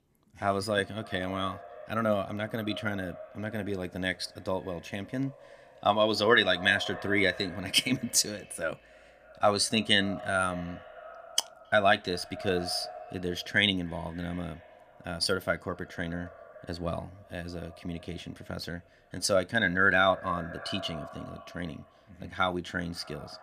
I was like, okay, well, I don't know. I'm not going to be trying to, I'm not going to be like the next adult world champion. Um, I was already like Master Three, I think, when I came into it. So, I was thinking, um, I like this because there's training involved, and I'm a, a certified corporate trainer as well as a communication professor. And so, I kind of nerd out on the teaching of things like training, mm-hmm. like how we train skills.